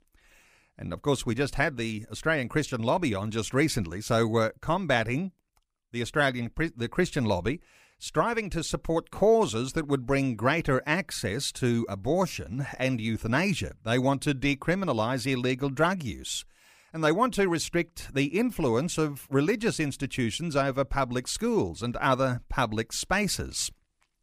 and of course we just had the australian christian lobby on just recently so we're uh, combating the australian the christian lobby striving to support causes that would bring greater access to abortion and euthanasia they want to decriminalize illegal drug use and they want to restrict the influence of religious institutions over public schools and other public spaces